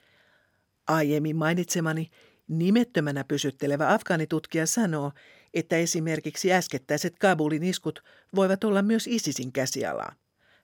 Aiemmin mainitsemani Nimettömänä pysyttelevä tutkija sanoo, että esimerkiksi äskettäiset Kabulin iskut voivat olla myös ISISin käsialaa.